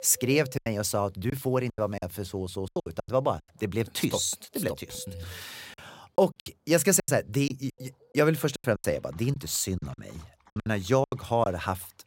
skrev till mig och sa att du får inte vara med för så och så och så utan det var bara det blev tyst. Stopp. Det blev Stopp. tyst. Mm. Och jag ska säga så här, det, jag vill först och främst säga bara det är inte synd om mig. Jag menar, jag har haft